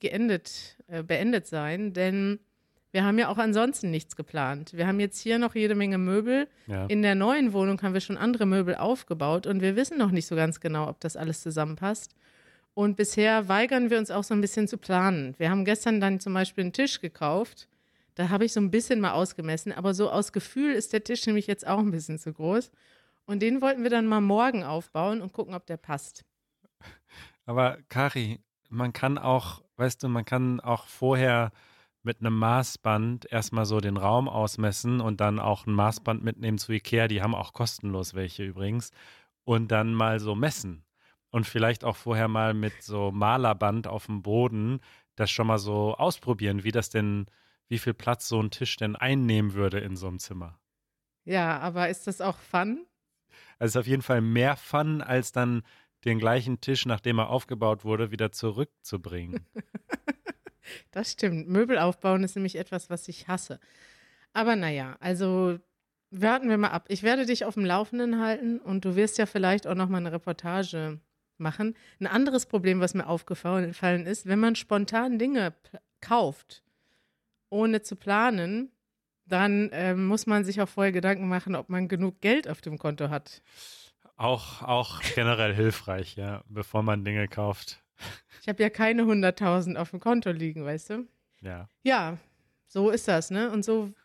äh, beendet sein, denn wir haben ja auch ansonsten nichts geplant. Wir haben jetzt hier noch jede Menge Möbel. Ja. in der neuen Wohnung haben wir schon andere Möbel aufgebaut und wir wissen noch nicht so ganz genau, ob das alles zusammenpasst. Und bisher weigern wir uns auch so ein bisschen zu planen. Wir haben gestern dann zum Beispiel einen Tisch gekauft. Da habe ich so ein bisschen mal ausgemessen, aber so aus Gefühl ist der Tisch nämlich jetzt auch ein bisschen zu groß und den wollten wir dann mal morgen aufbauen und gucken, ob der passt. Aber Kari, man kann auch, weißt du, man kann auch vorher mit einem Maßband erstmal so den Raum ausmessen und dann auch ein Maßband mitnehmen zu Ikea, die haben auch kostenlos welche übrigens, und dann mal so messen. Und vielleicht auch vorher mal mit so Malerband auf dem Boden das schon mal so ausprobieren, wie das denn, wie viel Platz so ein Tisch denn einnehmen würde in so einem Zimmer. Ja, aber ist das auch fun? Es also ist auf jeden Fall mehr Fun als dann den gleichen Tisch nachdem er aufgebaut wurde wieder zurückzubringen. das stimmt. Möbel aufbauen ist nämlich etwas, was ich hasse. Aber na ja, also warten wir mal ab. Ich werde dich auf dem Laufenden halten und du wirst ja vielleicht auch noch mal eine Reportage machen. Ein anderes Problem, was mir aufgefallen ist, wenn man spontan Dinge p- kauft, ohne zu planen, dann äh, muss man sich auch vorher Gedanken machen, ob man genug Geld auf dem Konto hat. Auch, auch generell hilfreich, ja, bevor man Dinge kauft. Ich habe ja keine hunderttausend auf dem Konto liegen, weißt du? Ja. Ja, so ist das, ne? Und so